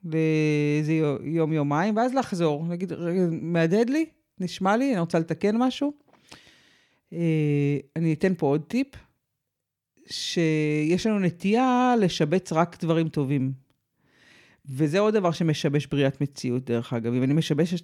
יום-יומיים, ואז לחזור. נגיד, מהדהד לי? נשמע לי? אני רוצה לתקן משהו? אני אתן פה עוד טיפ, שיש לנו נטייה לשבץ רק דברים טובים. וזה עוד דבר שמשבש בריאת מציאות, דרך אגב.